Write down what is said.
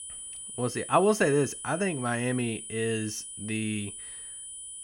we'll see i will say this i think miami is the